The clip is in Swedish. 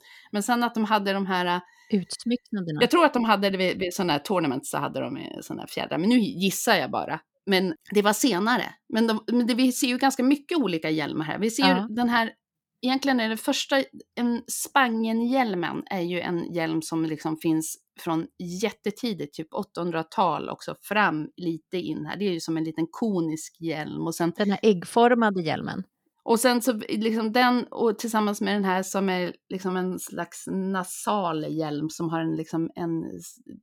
Men sen att de hade de här utsmycknaderna. Jag tror att de hade vid, vid sådana här tournaments så hade de sådana fjädrar. Men nu gissar jag bara. Men det var senare. Men, de, men det, vi ser ju ganska mycket olika hjälmar här. Vi ser uh-huh. den här... ju Egentligen är det första, en Spangenhjälmen, är ju en hjälm som liksom finns från jättetidigt typ 800-tal också fram lite in här. Det är ju som en liten konisk hjälm. Och sen, den här äggformade hjälmen? Och sen så, liksom den och tillsammans med den här som är liksom en slags nasal hjälm som har en, liksom en